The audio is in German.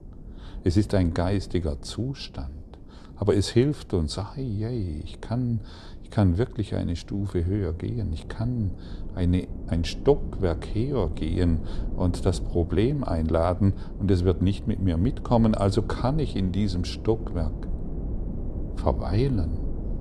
Es ist ein geistiger Zustand, aber es hilft uns. Ich kann. Ich kann wirklich eine Stufe höher gehen. Ich kann eine, ein Stockwerk höher gehen und das Problem einladen und es wird nicht mit mir mitkommen. Also kann ich in diesem Stockwerk verweilen.